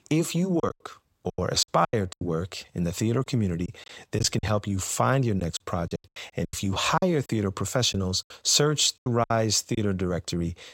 If you work or aspire to work in the theater community. This can help you find your next project. And if you hire theater professionals, search the Rise Theater directory